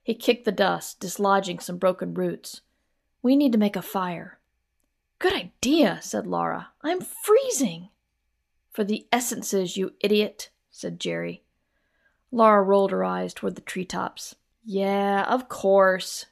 He kicked the dust, dislodging some broken roots. "We need to make a fire." "Good idea!" said Laura. "I'm freezing!" "For the essences, you idiot," said Jerry. Laura rolled her eyes toward the treetops. "Yeah, of course,"